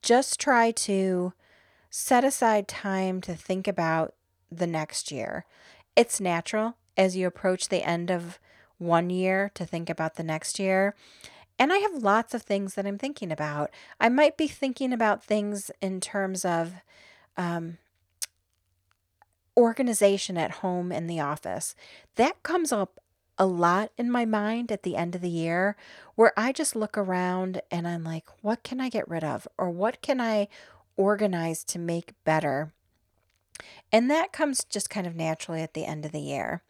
just try to set aside time to think about the next year. It's natural as you approach the end of one year to think about the next year. And I have lots of things that I'm thinking about. I might be thinking about things in terms of um, organization at home in the office. That comes up a lot in my mind at the end of the year, where I just look around and I'm like, what can I get rid of? Or what can I organize to make better? And that comes just kind of naturally at the end of the year.